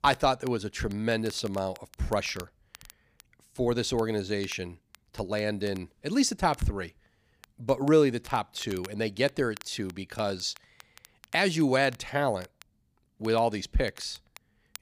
I thought there was a tremendous amount of pressure. For this organization to land in at least the top three, but really the top two, and they get there at two because as you add talent with all these picks,